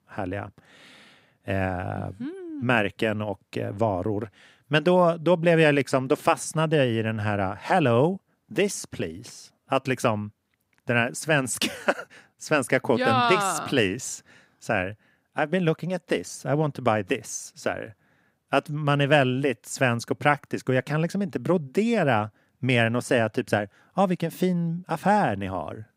härliga eh, märken och eh, varor. Men då, då, blev jag liksom, då fastnade jag i den här... Hello, this, please. Att liksom Den här svenska koden. Svenska yeah. This, please. Så här, I've been looking at this, I want to buy this. Så här, att Man är väldigt svensk och praktisk. Och Jag kan liksom inte brodera mer än att säga typ så här... Ja, oh, Vilken fin affär ni har.